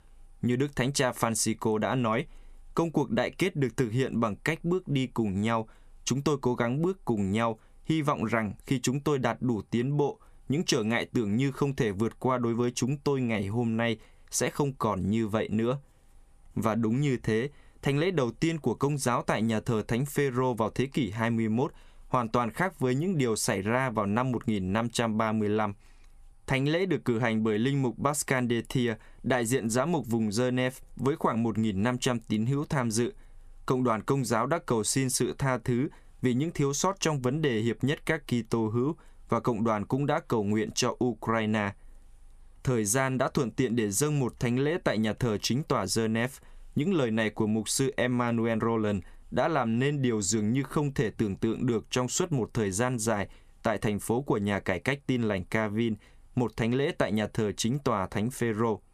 Như Đức Thánh cha Francisco đã nói, công cuộc đại kết được thực hiện bằng cách bước đi cùng nhau, chúng tôi cố gắng bước cùng nhau, hy vọng rằng khi chúng tôi đạt đủ tiến bộ những trở ngại tưởng như không thể vượt qua đối với chúng tôi ngày hôm nay sẽ không còn như vậy nữa. Và đúng như thế, thánh lễ đầu tiên của công giáo tại nhà thờ Thánh phê vào thế kỷ 21 hoàn toàn khác với những điều xảy ra vào năm 1535. Thánh lễ được cử hành bởi linh mục Pascal de Thier, đại diện giám mục vùng Geneva với khoảng 1.500 tín hữu tham dự. Cộng đoàn công giáo đã cầu xin sự tha thứ vì những thiếu sót trong vấn đề hiệp nhất các Kitô tô hữu và cộng đoàn cũng đã cầu nguyện cho Ukraine. Thời gian đã thuận tiện để dâng một thánh lễ tại nhà thờ chính tòa Geneva. Những lời này của mục sư Emmanuel Roland đã làm nên điều dường như không thể tưởng tượng được trong suốt một thời gian dài tại thành phố của nhà cải cách tin lành Kavin, một thánh lễ tại nhà thờ chính tòa Thánh Phaero.